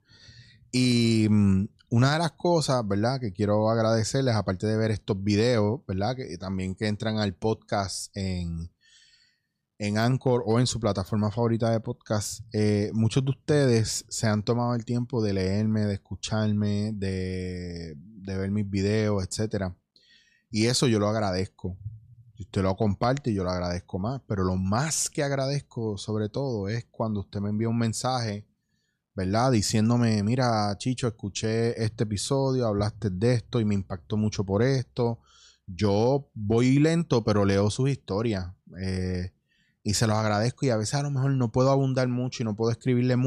Y um, una de las cosas, ¿verdad? Que quiero agradecerles, aparte de ver estos videos, ¿verdad? Que también que entran al podcast en, en Anchor o en su plataforma favorita de podcast, eh, muchos de ustedes se han tomado el tiempo de leerme, de escucharme, de, de ver mis videos, etc. Y eso yo lo agradezco. Si usted lo comparte y yo lo agradezco más, pero lo más que agradezco, sobre todo, es cuando usted me envía un mensaje, ¿verdad? Diciéndome, mira, chicho, escuché este episodio, hablaste de esto y me impactó mucho por esto. Yo voy lento, pero leo sus historias eh, y se los agradezco. Y a veces a lo mejor no puedo abundar mucho y no puedo escribirle